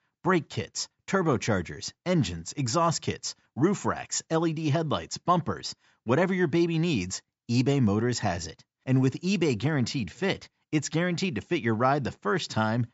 Brake kits, turbochargers, engines, exhaust kits, roof racks, LED headlights, bumpers, whatever your baby needs, eBay Motors has it. And with eBay Guaranteed Fit, it's guaranteed to fit your ride the first time,